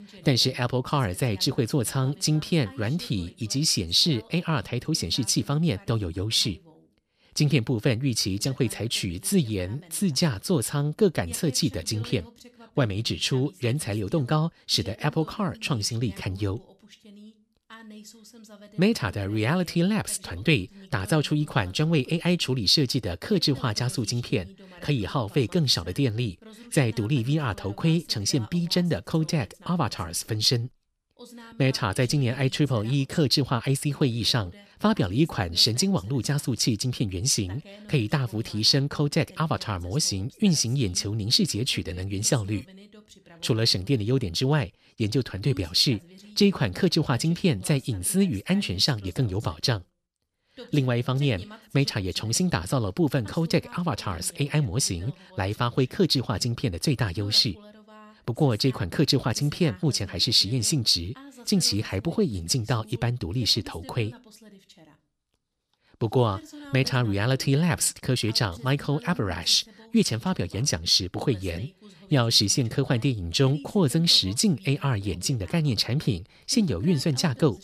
但是 Apple Car 在智慧座舱晶片、软体以及显示 AR 抬头显示器方面都有优势。晶片部分，预期将会采取自研自驾座舱各感测器的晶片。外媒指出，人才流动高，使得 Apple Car 创新力堪忧。Meta 的 Reality Labs 团队打造出一款专为 AI 处理设计的客制化加速晶片，可以耗费更少的电力。在独立 VR 头盔呈现逼真的 c o d e c Avatars 分身。Meta 在今年 I Triple E 客制化 IC 会议上，发表了一款神经网络加速器晶片原型，可以大幅提升 c o d e c Avatar 模型运行眼球凝视截取的能源效率。除了省电的优点之外，研究团队表示，这一款客制化晶片在隐私与安全上也更有保障。另外一方面，Meta 也重新打造了部分 CoDeCA avatars AI 模型，来发挥刻制化晶片的最大优势。不过，这款刻制化晶片目前还是实验性质，近期还不会引进到一般独立式头盔。不过，Meta Reality Labs 科学长 Michael Abrash 月前发表演讲时，不会言，要实现科幻电影中扩增实境 AR 眼镜的概念产品，现有运算架构